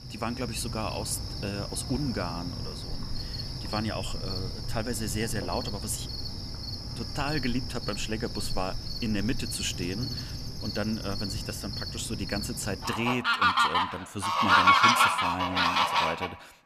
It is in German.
die waren, glaube ich, sogar aus, äh, aus Ungarn oder so. Und die waren ja auch äh, teilweise sehr, sehr laut, aber was ich total geliebt habe beim Schlägerbus, war in der Mitte zu stehen. Mhm. Und dann, äh, wenn sich das dann praktisch so die ganze Zeit dreht und äh, dann versucht man, da nicht hinzufallen und so weiter.